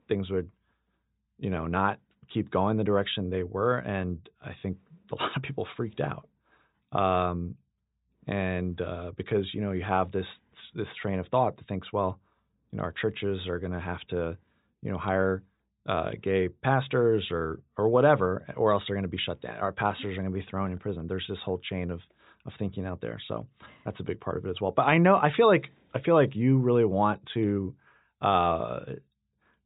things would, you know, not keep going the direction they were, and I think a lot of people freaked out. Um, and uh, because you know you have this this train of thought that thinks well you know our churches are going to have to you know hire uh, gay pastors or or whatever or else they're going to be shut down our pastors are going to be thrown in prison there's this whole chain of of thinking out there so that's a big part of it as well but i know i feel like i feel like you really want to uh